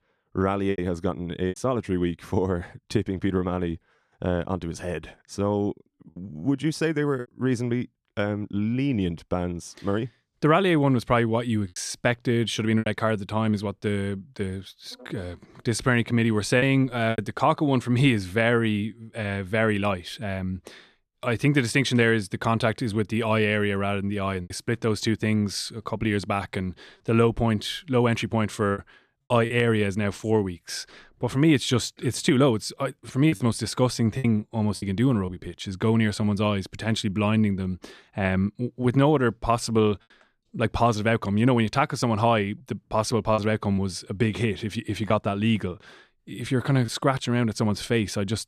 Rallier has gotten a solitary week for tipping Peter O'Malley uh, onto his head. So would you say they were reasonably um, lenient bands, Murray? The Rallier one was probably what you expected. Should have been a red card at the time is what the the uh, disciplinary committee were saying. Uh, the Kaka one for me is very, uh, very light. Um I think the distinction there is the contact is with the eye area rather than the eye, and they split those two things a couple of years back. And the low point, low entry point for eye area is now four weeks. But for me, it's just it's too low. It's for me, it's the most disgusting thing almost you can do in a rugby pitch is go near someone's eyes, potentially blinding them um, with no other possible like positive outcome. You know, when you tackle someone high, the possible positive outcome was a big hit if you, if you got that legal. If you're kind of scratching around at someone's face, I just